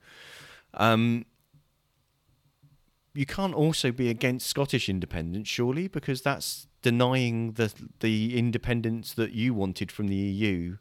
Um, you can't also be against Scottish independence, surely, because that's denying the, the independence that you wanted from the EU